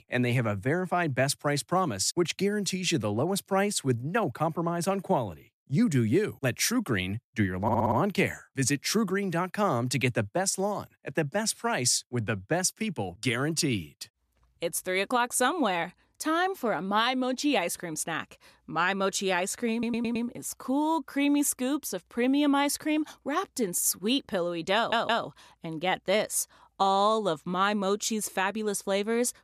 and they have a verified best price promise, which guarantees you the lowest price with no compromise on quality. You do you. Let TrueGreen do your lawn care. Visit truegreen.com to get the best lawn at the best price with the best people guaranteed. It's three o'clock somewhere. Time for a My Mochi Ice Cream snack. My Mochi Ice Cream is cool, creamy scoops of premium ice cream wrapped in sweet, pillowy dough. And get this. All of My Mochi's fabulous flavors,